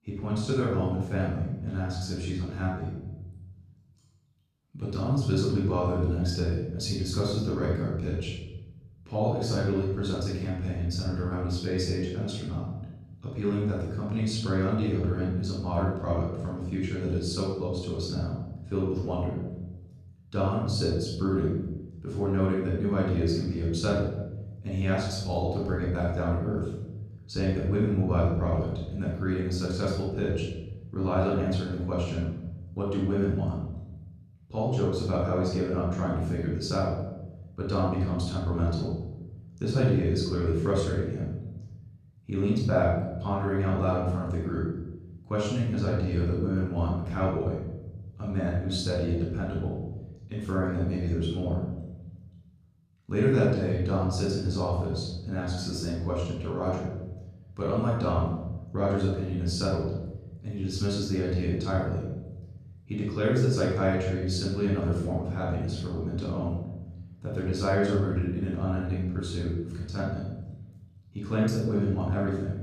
He points to their home and family and asks if she's unhappy. But Don is visibly bothered the next day as he discusses the right guard pitch. Paul excitedly presents a campaign centered around a space age astronaut. Appealing that the company's spray on deodorant is a modern product from a future that is so close to us now, filled with wonder. Don sits, brooding, before noting that new ideas can be upsetting, and he asks Paul to bring it back down to earth, saying that women will buy the product and that creating a successful pitch relies on answering the question what do women want? Paul jokes about how he's given up trying to figure this out, but Don becomes temperamental. This idea is clearly frustrating him. He leans back, pondering out loud in front of the group, questioning his idea that women want a cowboy, a man who's steady and dependable, inferring that maybe there's more. Later that day, Don sits in his office and asks the same question to Roger. But unlike Don, Roger's opinion is settled, and he dismisses the idea entirely. He declares that psychiatry is simply another form of happiness for women to own, that their desires are rooted in an unending pursuit of contentment. He claims that women want everything,